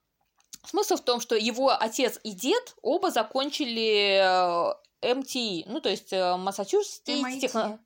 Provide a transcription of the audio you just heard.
Смысл в том, что его отец и дед оба закончили. Э, МТИ, ну, то есть